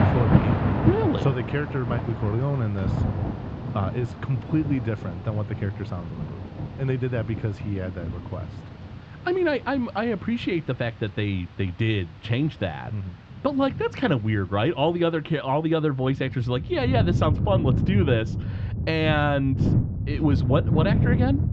for the game. Really? So the character Michael Corleone in this uh, is completely different than what the character sounds in the movie, and they did that because he had that request. I mean, I, I'm, I appreciate the fact that they they did change that, mm-hmm. but like that's kind of weird, right? All the other ca- all the other voice actors are like, yeah, yeah, this sounds fun, let's do this, and it was what what actor again?